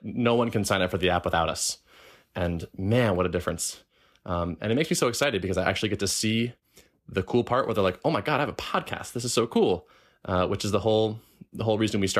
no one can sign up for the app without us and man what a difference um, and it makes me so excited because i actually get to see the cool part where they're like oh my god i have a podcast this is so cool uh, which is the whole the whole reason we